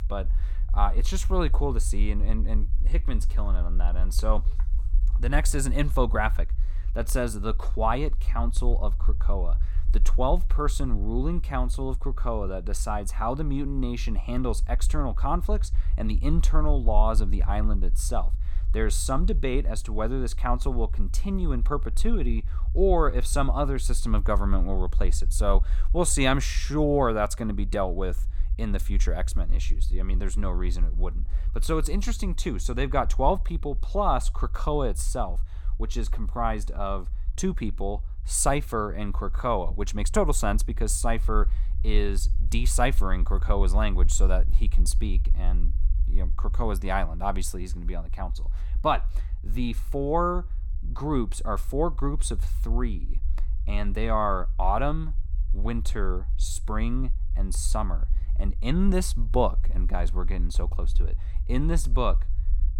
but uh, it's just really cool to see. And and, and Hickman's killing it on that end, so. The next is an infographic that says the Quiet Council of Krakoa, the 12 person ruling council of Krakoa that decides how the mutant nation handles external conflicts and the internal laws of the island itself. There's is some debate as to whether this council will continue in perpetuity or if some other system of government will replace it. So we'll see. I'm sure that's going to be dealt with in the future X-Men issues. I mean there's no reason it wouldn't. But so it's interesting too. So they've got 12 people plus Krakoa itself, which is comprised of two people, Cypher and Krakoa, which makes total sense because Cypher is deciphering Krakoa's language so that he can speak and you know Krakoa is the island, obviously he's going to be on the council. But the four groups are four groups of 3 and they are autumn, winter, spring, and summer and in this book and guys we're getting so close to it in this book